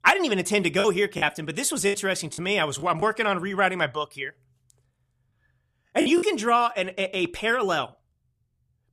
I didn't even intend to go here, Captain, but this was interesting to me. I was I'm working on rewriting my book here. And you can draw an, a, a parallel